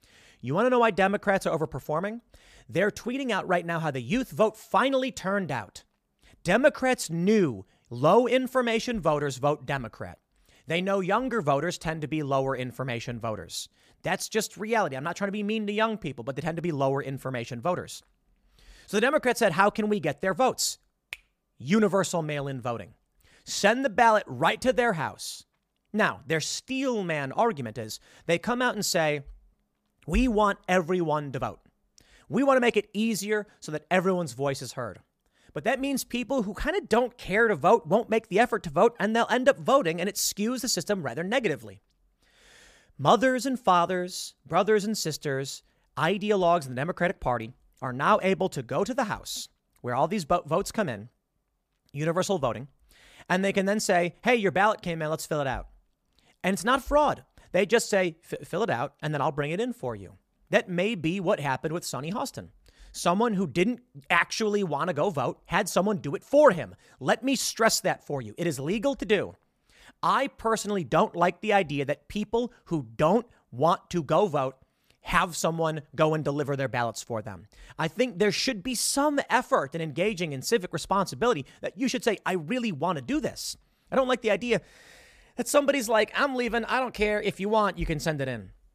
You want to know why Democrats are overperforming? They're tweeting out right now how the youth vote finally turned out. Democrats knew low information voters vote Democrat. They know younger voters tend to be lower information voters. That's just reality. I'm not trying to be mean to young people, but they tend to be lower information voters. So, the Democrats said, How can we get their votes? Universal mail in voting. Send the ballot right to their house. Now, their steel man argument is they come out and say, We want everyone to vote. We want to make it easier so that everyone's voice is heard. But that means people who kind of don't care to vote won't make the effort to vote, and they'll end up voting, and it skews the system rather negatively. Mothers and fathers, brothers and sisters, ideologues in the Democratic Party, are now able to go to the House where all these bo- votes come in, universal voting, and they can then say, hey, your ballot came in, let's fill it out. And it's not fraud. They just say, fill it out, and then I'll bring it in for you. That may be what happened with Sonny Hostin. Someone who didn't actually want to go vote had someone do it for him. Let me stress that for you. It is legal to do. I personally don't like the idea that people who don't want to go vote. Have someone go and deliver their ballots for them. I think there should be some effort in engaging in civic responsibility that you should say, I really want to do this. I don't like the idea that somebody's like, I'm leaving. I don't care. If you want, you can send it in